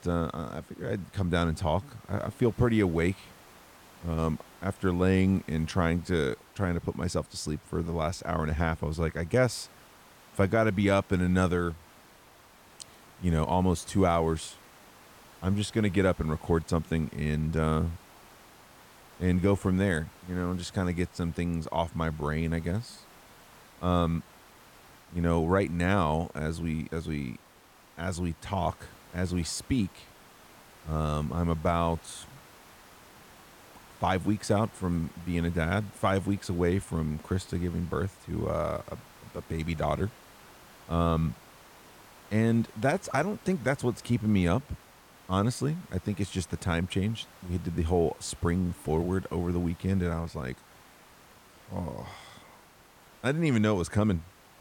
uh, I figured I'd come down and talk. I feel pretty awake. Um, after laying and trying to trying to put myself to sleep for the last hour and a half i was like i guess if i gotta be up in another you know almost two hours i'm just gonna get up and record something and uh, and go from there you know and just kind of get some things off my brain i guess um, you know right now as we as we as we talk as we speak um, i'm about Five weeks out from being a dad, five weeks away from Krista giving birth to uh, a, a baby daughter. Um, and that's, I don't think that's what's keeping me up, honestly. I think it's just the time change. We did the whole spring forward over the weekend, and I was like, oh, I didn't even know it was coming.